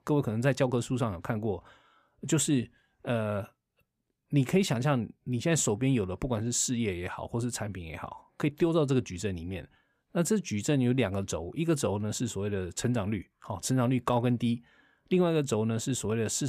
各位可能在教科书上有看过，就是呃，你可以想象你现在手边有的，不管是事业也好，或是产品也好，可以丢到这个矩阵里面。那这矩阵有两个轴，一个轴呢是所谓的成长率，成长率高跟低；另外一个轴呢是所谓的市